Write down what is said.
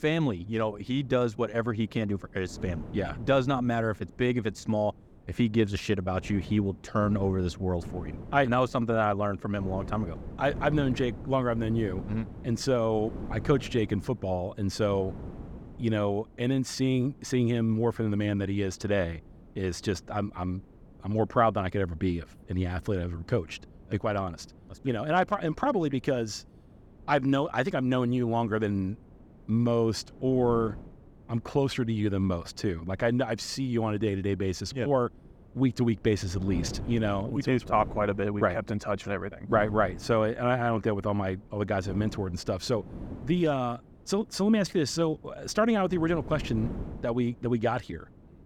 you know, he does whatever he can do for his family. Yeah, it does not matter if it's big, if it's small. If he gives a shit about you, he will turn over this world for you. I and that was something that I learned from him a long time ago. I, I've known Jake longer than you, mm-hmm. and so I coached Jake in football. And so, you know, and then seeing seeing him morph into the man that he is today is just I'm I'm I'm more proud than I could ever be of any athlete I have ever coached. To be quite honest, be. you know, and I pro- and probably because. I've known, i think I've known you longer than most, or I'm closer to you than most too. Like I, see you on a day to day basis, yep. or week to week basis at least. You know, we we've talk quite a bit. We right. kept in touch with everything. Right, right. So, and I, I don't deal with all my all the guys that I've mentored and stuff. So, the uh, so so let me ask you this. So, starting out with the original question that we that we got here,